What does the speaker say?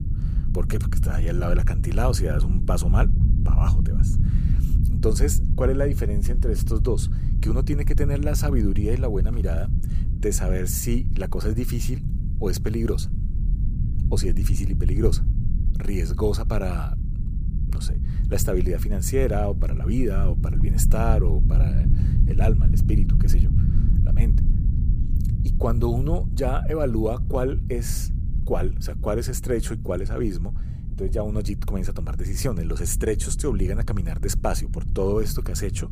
¿Por qué? Porque estás ahí al lado del acantilado, si das un paso mal, para abajo te vas. Entonces, ¿cuál es la diferencia entre estos dos? Que uno tiene que tener la sabiduría y la buena mirada de saber si la cosa es difícil o es peligrosa. O si es difícil y peligrosa, riesgosa para. No sé, la estabilidad financiera o para la vida o para el bienestar o para el alma, el espíritu, qué sé yo, la mente. Y cuando uno ya evalúa cuál es cuál, o sea, cuál es estrecho y cuál es abismo, entonces ya uno allí comienza a tomar decisiones. Los estrechos te obligan a caminar despacio por todo esto que has hecho